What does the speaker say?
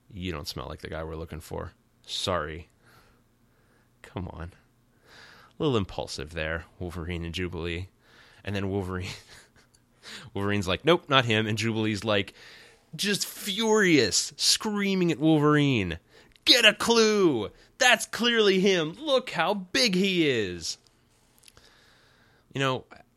you don't smell like the guy we're looking for. Sorry. Come on." A little impulsive there, Wolverine and Jubilee. And then Wolverine Wolverine's like, "Nope, not him." And Jubilee's like just furious, screaming at Wolverine, "Get a clue. That's clearly him. Look how big he is." You know,